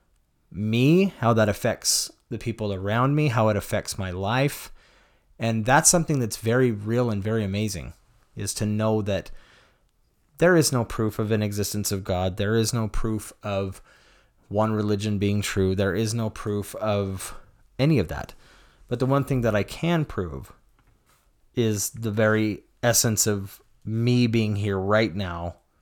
me, how that affects the people around me how it affects my life and that's something that's very real and very amazing is to know that there is no proof of an existence of god there is no proof of one religion being true there is no proof of any of that but the one thing that i can prove is the very essence of me being here right now